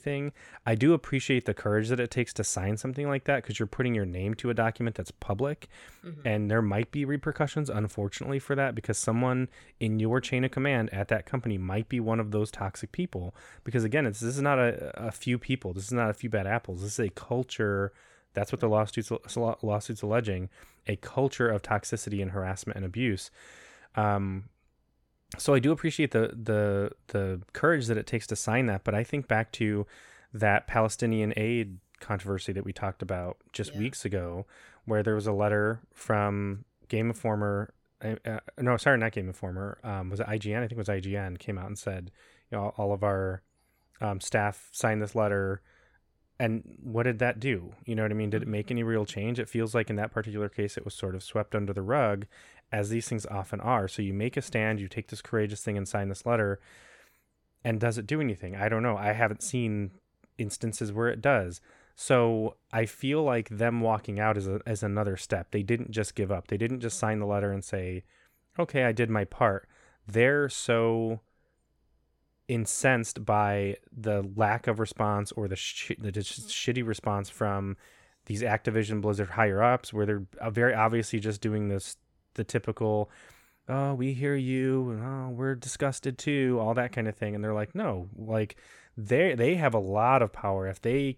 I do appreciate the courage that it takes to sign something like that because you're putting your name to a document that's public, mm-hmm. and there might be repercussions, unfortunately, for that because someone in your chain of command at that company might be one of those toxic people. Because again, it's, this is not a, a few people. This is not a few bad apples. This is a culture. That's what the lawsuits lawsuits alleging a culture of toxicity and harassment and abuse. Um, so I do appreciate the, the, the courage that it takes to sign that. But I think back to that Palestinian aid controversy that we talked about just yeah. weeks ago, where there was a letter from Game Informer, uh, no, sorry, not Game Informer, um, was it IGN? I think it was IGN came out and said, you know, all of our um, staff signed this letter and what did that do you know what i mean did it make any real change it feels like in that particular case it was sort of swept under the rug as these things often are so you make a stand you take this courageous thing and sign this letter and does it do anything i don't know i haven't seen instances where it does so i feel like them walking out is as another step they didn't just give up they didn't just sign the letter and say okay i did my part they're so Incensed by the lack of response or the sh- the just shitty response from these Activision Blizzard higher ups, where they're very obviously just doing this—the typical, "Oh, we hear you. And, oh, we're disgusted too." All that kind of thing. And they're like, "No, like they—they have a lot of power. If they